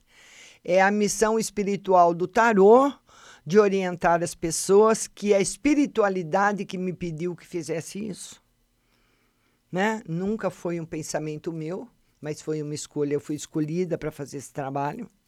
é a missão espiritual do tarô, de orientar as pessoas, que é a espiritualidade que me pediu que fizesse isso. Né? Nunca foi um pensamento meu, mas foi uma escolha, eu fui escolhida para fazer esse trabalho.